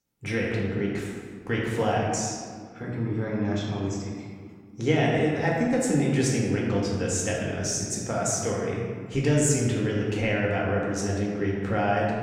draped in Greek, f- Greek flags. It can be very nationalistic. Yeah, th- I think that's an interesting wrinkle to the Stephanos Sitsipas story. He does seem to really care about representing Greek pride